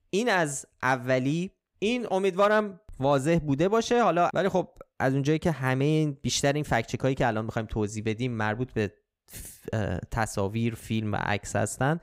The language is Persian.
این از اولی این امیدوارم واضح بوده باشه حالا ولی خب از اونجایی که همه بیشتر این فکچک هایی که الان میخوایم توضیح بدیم مربوط به تصاویر فیلم و عکس هستن